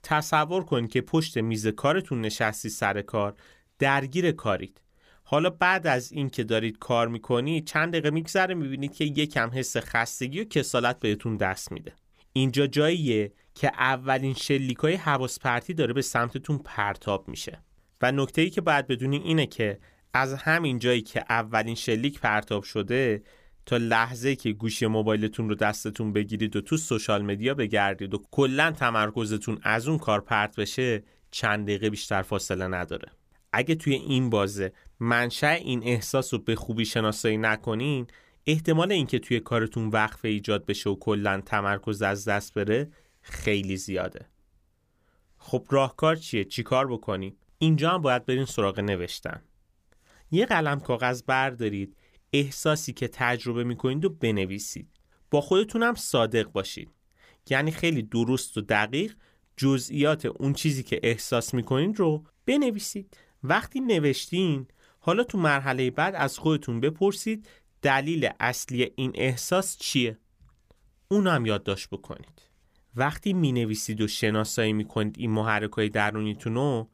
تصور کنید که پشت میز کارتون نشستی سر کار درگیر کارید حالا بعد از این که دارید کار میکنید چند دقیقه میگذره میبینید که یکم حس خستگی و کسالت بهتون دست میده اینجا جاییه که اولین شلیکای حواسپرتی داره به سمتتون پرتاب میشه و نکتهی که باید بدونی اینه که از همین جایی که اولین شلیک پرتاب شده تا لحظه که گوشی موبایلتون رو دستتون بگیرید و تو سوشال مدیا بگردید و کلا تمرکزتون از اون کار پرت بشه چند دقیقه بیشتر فاصله نداره اگه توی این بازه منشأ این احساس رو به خوبی شناسایی نکنین احتمال اینکه توی کارتون وقف ایجاد بشه و کلا تمرکز از دست بره خیلی زیاده خب راهکار چیه چی کار بکنی؟ اینجا هم باید برین سراغ نوشتن یه قلم کاغذ بردارید احساسی که تجربه میکنید رو بنویسید با خودتون هم صادق باشید یعنی خیلی درست و دقیق جزئیات اون چیزی که احساس میکنید رو بنویسید وقتی نوشتین حالا تو مرحله بعد از خودتون بپرسید دلیل اصلی این احساس چیه؟ اون هم یادداشت بکنید. وقتی می نویسید و شناسایی می کنید این محرک های درونیتون رو